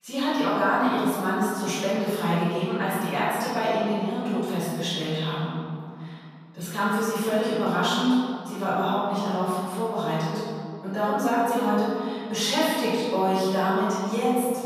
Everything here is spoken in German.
Sie hat die Organe ihres Mannes zur Spende freigegeben, als die Ärzte bei ihm den Hirntod festgestellt haben. Das kam für sie völlig überraschend. Sie war überhaupt nicht darauf vorbereitet. Und darum sagt sie heute, beschäftigt euch damit jetzt.